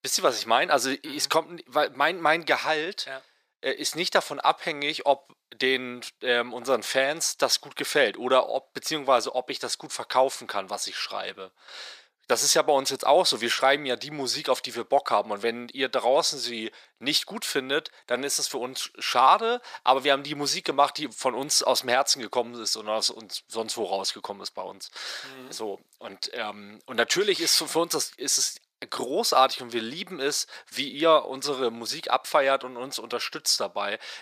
Wisst ihr, was ich meine? Also mhm. es kommt mein mein Gehalt ja. ist nicht davon abhängig, ob den ähm, unseren Fans das gut gefällt oder ob beziehungsweise ob ich das gut verkaufen kann, was ich schreibe. Das ist ja bei uns jetzt auch so. Wir schreiben ja die Musik, auf die wir Bock haben. Und wenn ihr draußen sie nicht gut findet, dann ist es für uns schade. Aber wir haben die Musik gemacht, die von uns aus dem Herzen gekommen ist und aus uns sonst wo rausgekommen ist bei uns. Mhm. So und ähm, und natürlich ist für uns das ist es großartig und wir lieben es, wie ihr unsere Musik abfeiert und uns unterstützt dabei.